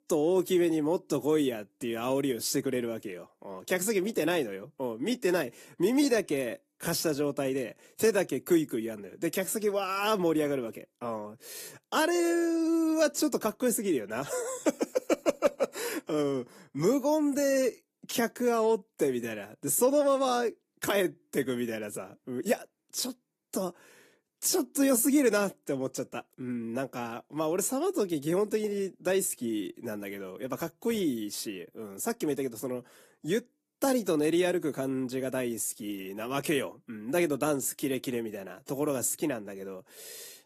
と大きめにもっと来いやっていう煽りをしてくれるわけよ。うん、客席見てないのよ、うん。見てない。耳だけ貸した状態で手だけクイクイやるのよ。で、客席わー盛り上がるわけ。うん、あれはちょっとかっこよすぎるよな。うん。無言で客煽ってみたいな。で、そのまま帰ってくみたいなさ、うん。いや、ちょっと、ちょっと良すぎるなって思っちゃった。うん、なんか、まあ俺、その時基本的に大好きなんだけど、やっぱかっこいいし、うん。さっきも言ったけど、その、ゆったりと練り歩く感じが大好きなわけよ。うん。だけど、ダンスキレキレみたいなところが好きなんだけど